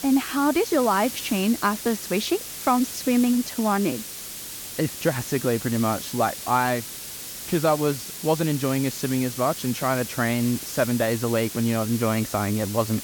And how did your life change after switching from swimming to running? It's drastically pretty much, like I, because I was, wasn't enjoying swimming as much and trying to train seven days a week when you're not enjoying something, it wasn't